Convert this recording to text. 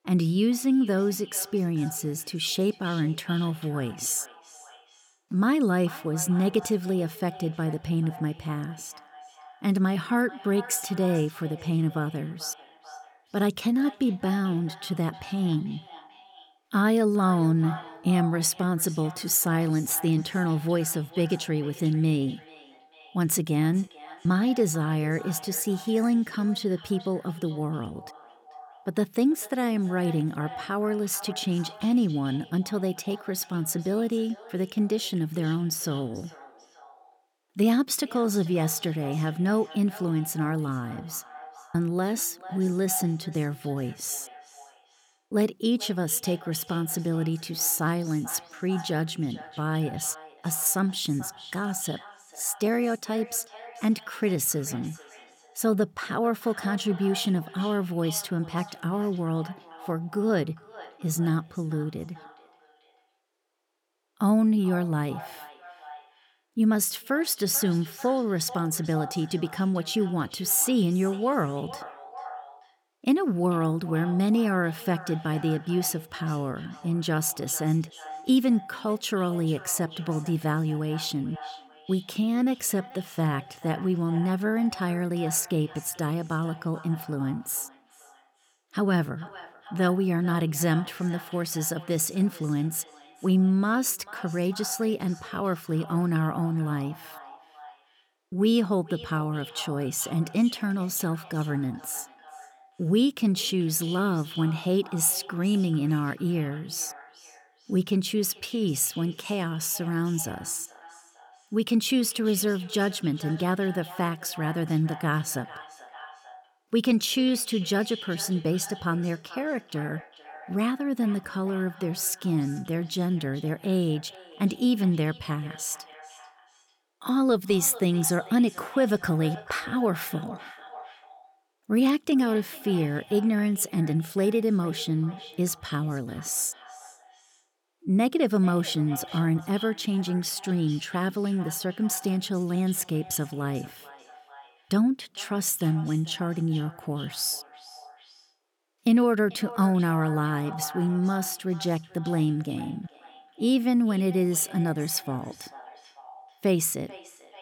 and using those experiences to shape our internal voice. My life was negatively affected by the pain of my past, and my heart breaks today for the pain of others, but I cannot be bound to that pain. I alone I am responsible to silence the internal voice of bigotry within me. Once again, my desire is to see healing come to the people of the world. But the things that I am writing are powerless to change anyone until they take responsibility for the condition of their own soul. The obstacles of yesterday have no influence in our lives unless we listen to their voice. Let each of us take responsibility to silence prejudgment, bias, assumptions, gossip, stereotypes, and criticism, so the powerful contribution of our voice to impact our world for good is not polluted. Own your life. You must first assume full responsibility to become what you want to see in your world. In a world where many are affected by the abuse of power, injustice, and even culturally acceptable devaluation, we can accept the fact that we will never entirely escape its diabolical influence. However, though we are not exempt from the forces of this influence, we must courageously and powerfully own our own life. We hold the power of choice and internal self governance. We can choose love when hate is screaming in our ears. We can choose peace when chaos surrounds us. We can choose to reserve judgment and gather the facts rather than the gossip. We can choose to judge a person based upon their character rather than the color of their skin, their gender, their age, and even their past. All of these things are unequivocally powerful. Reacting out of fear, ignorance, and inflated emotion is powerless. Negative emotions are an ever changing stream traveling the circumstantial landscapes of life. Don't trust them when charting your course. In order to own our lives, we must reject the blame game, even when it is another's fault. Face it.